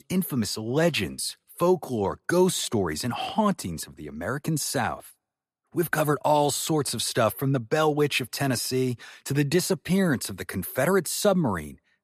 infamous legends, folklore, ghost stories, and hauntings of the American South. We've covered all sorts of stuff from the Bell Witch of Tennessee to the disappearance of the Confederate submarine,